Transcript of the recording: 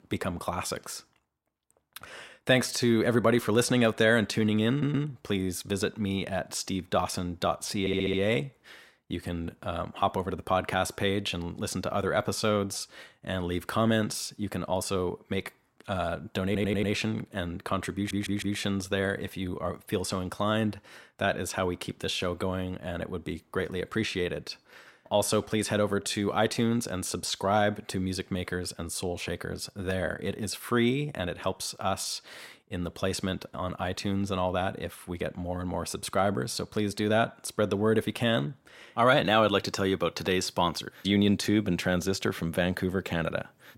become classics. Thanks to everybody for listening out there and tuning in. Please visit me at stevedawson.ca you can um, hop over to the podcast page and listen to other episodes and leave comments you can also make uh, donation and contributions there if you are, feel so inclined that is how we keep this show going and it would be greatly appreciated also please head over to itunes and subscribe to music makers and soul shakers there it is free and it helps us in the placement on iTunes and all that, if we get more and more subscribers, so please do that. Spread the word if you can. All right, now I'd like to tell you about today's sponsor, Union Tube and Transistor from Vancouver, Canada.